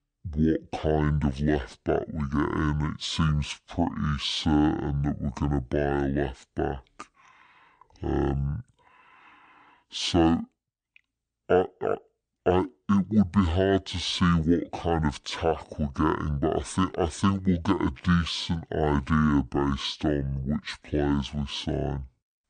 what kind of left back we get in, it seems pretty certain that we're going to buy a left back. Um, so I, I, I, it would be hard to see what kind of tack we're getting, but I think I think we'll get a decent idea based on which players we sign.